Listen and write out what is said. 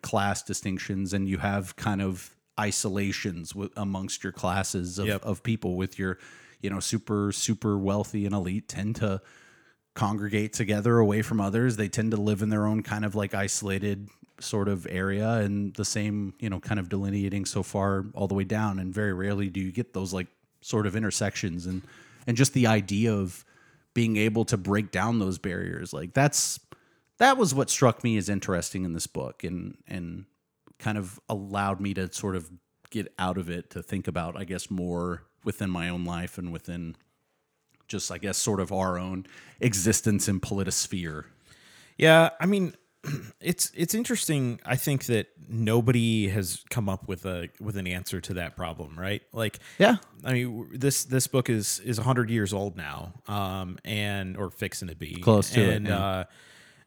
class distinctions and you have kind of isolations amongst your classes of, yep. of people with your you know super super wealthy and elite tend to congregate together away from others they tend to live in their own kind of like isolated sort of area and the same you know kind of delineating so far all the way down and very rarely do you get those like sort of intersections and and just the idea of being able to break down those barriers. Like that's that was what struck me as interesting in this book and and kind of allowed me to sort of get out of it to think about, I guess, more within my own life and within just I guess sort of our own existence in politosphere. Yeah, I mean it's it's interesting. I think that nobody has come up with a with an answer to that problem, right? Like, yeah. I mean this this book is is hundred years old now, um, and or fixing to be close to and, it. Uh,